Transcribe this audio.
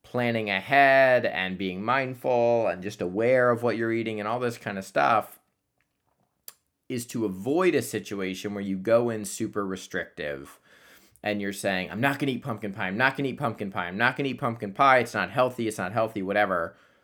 Planning ahead and being mindful and just aware of what you're eating and all this kind of stuff is to avoid a situation where you go in super restrictive and you're saying, I'm not going to eat pumpkin pie. I'm not going to eat pumpkin pie. I'm not going to eat pumpkin pie. It's not healthy. It's not healthy, whatever.